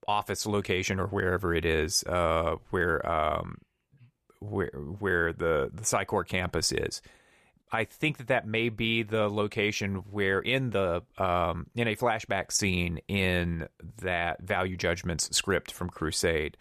office location or wherever it is, uh, where um, where where the the Sci-Corp campus is. I think that that may be the location where in the um, in a flashback scene in that value judgments script from Crusade.